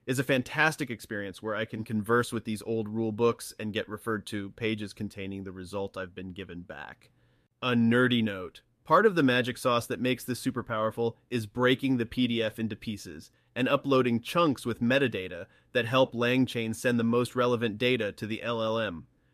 Is a fantastic experience where I can converse with these old rule books and get referred to pages containing the result I've been given back. A nerdy note part of the magic sauce that makes this super powerful is breaking the PDF into pieces and uploading chunks with metadata that help Langchain send the most relevant data to the LLM.